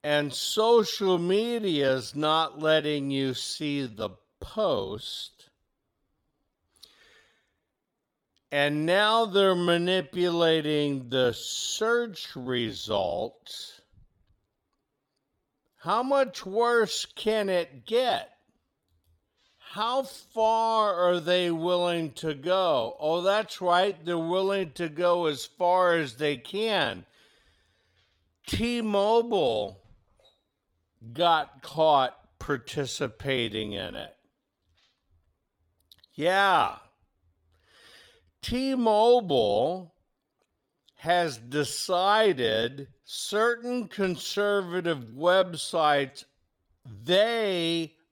and social media is not letting you see the post, and now they're manipulating the search results. How much worse can it get? How far are they willing to go? Oh, that's right. They're willing to go as far as they can. T Mobile got caught participating in it. Yeah. T Mobile has decided certain conservative websites they